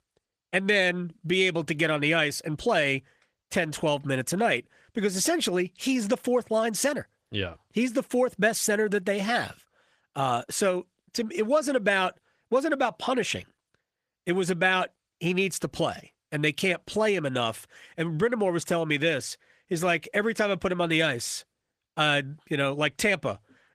and then be able to get on the ice and play 10, 12 minutes a night because essentially he's the fourth line center. Yeah. He's the fourth best center that they have. Uh, so to, it wasn't about. Wasn't about punishing. It was about he needs to play, and they can't play him enough. And Brindamore was telling me this. He's like every time I put him on the ice, uh, you know, like Tampa,